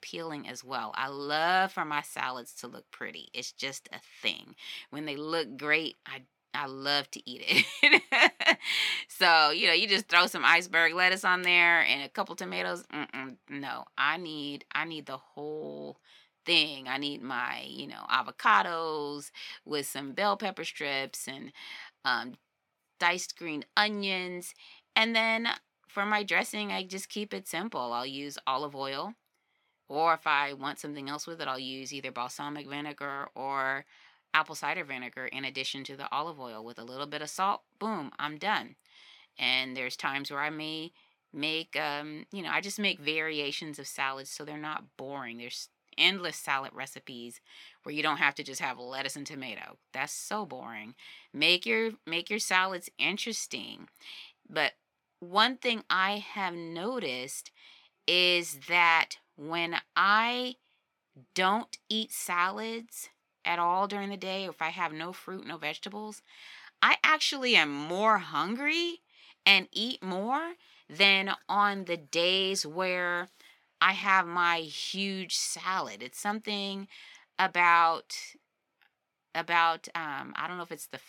as well. I love for my salads to look pretty. It's just a thing. When they look great, I I love to eat it. so you know, you just throw some iceberg lettuce on there and a couple tomatoes. Mm-mm, no, I need I need the whole thing. I need my you know avocados with some bell pepper strips and um, diced green onions. And then for my dressing, I just keep it simple. I'll use olive oil, or if I want something else with it, I'll use either balsamic vinegar or apple cider vinegar in addition to the olive oil with a little bit of salt. Boom, I'm done. And there's times where I may make, um, you know, I just make variations of salads so they're not boring. There's endless salad recipes where you don't have to just have lettuce and tomato. That's so boring. Make your make your salads interesting, but one thing i have noticed is that when i don't eat salads at all during the day if i have no fruit no vegetables i actually am more hungry and eat more than on the days where i have my huge salad it's something about about um, i don't know if it's the